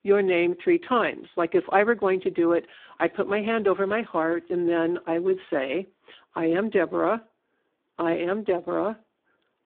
your name three times. Like if I were going to do it, I put my hand over my heart and then I would say, I am Deborah, I am Deborah,